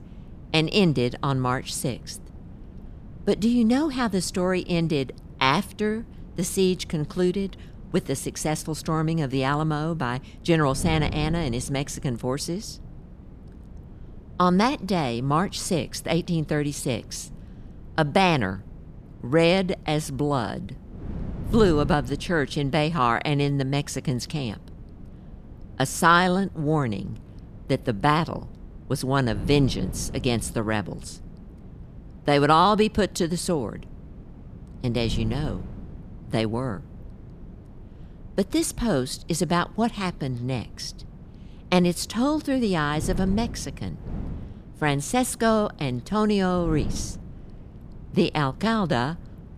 and ended on March sixth. But do you know how the story ended after? The siege concluded with the successful storming of the Alamo by General Santa Anna and his Mexican forces. On that day, March 6, thirty six, a banner, red as blood, flew above the church in Behar and in the Mexicans' camp, a silent warning that the battle was one of vengeance against the rebels. They would all be put to the sword, and as you know. They were. But this post is about what happened next, and it's told through the eyes of a Mexican, Francisco Antonio Reis, the alcalde